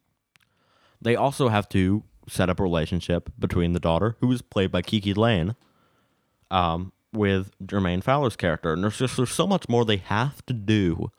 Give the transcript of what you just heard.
they also have to set up a relationship between the daughter, who is played by Kiki Lane, um, with Jermaine Fowler's character. And there's just there's so much more they have to do